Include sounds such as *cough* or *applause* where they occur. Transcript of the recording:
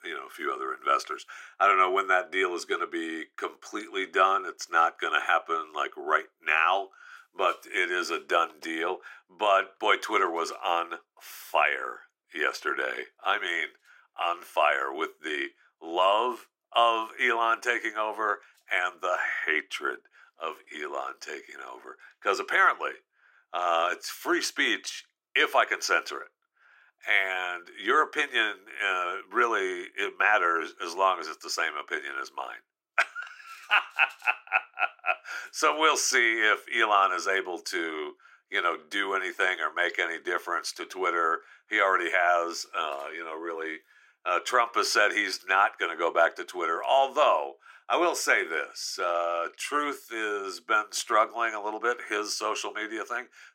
you know a few other investors. I don't know when that deal is going to be completely done. It's not going to happen like right now, but it is a done deal. But boy, Twitter was on fire yesterday. I mean, on fire with the love of Elon taking over and the hatred of Elon taking over because apparently uh, it's free speech if i can censor it and your opinion uh, really it matters as long as it's the same opinion as mine *laughs* so we'll see if elon is able to you know do anything or make any difference to twitter he already has uh, you know really uh, trump has said he's not going to go back to twitter although i will say this uh, truth has been struggling a little bit his social media thing